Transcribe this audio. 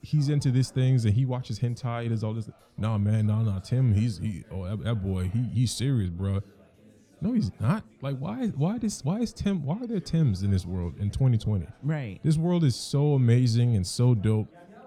he's into these things and he watches hentai he does all this. Nah man, no, nah, no. Nah. Tim, he's he oh that boy, he he's serious, bro. No, he's not. Like why why this why is Tim why are there Tim's in this world in 2020? Right. This world is so amazing and so dope.